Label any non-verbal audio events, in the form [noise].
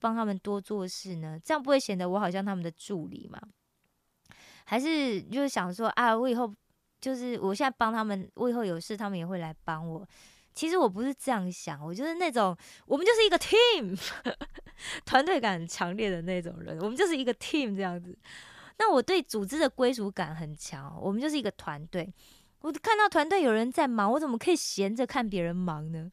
他们多做事呢？这样不会显得我好像他们的助理嘛？还是就是想说，啊，我以后就是我现在帮他们，我以后有事他们也会来帮我。其实我不是这样想，我就是那种我们就是一个 team，团 [laughs] 队感强烈的那种人，我们就是一个 team 这样子。那我对组织的归属感很强，我们就是一个团队。我看到团队有人在忙，我怎么可以闲着看别人忙呢